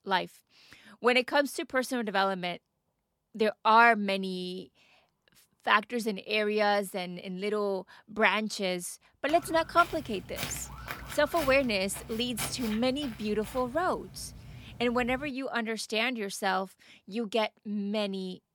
life. When it comes to personal development, there are many factors and areas and, and little branches, but let's not complicate this. Self awareness leads to many beautiful roads. And whenever you understand yourself, you get many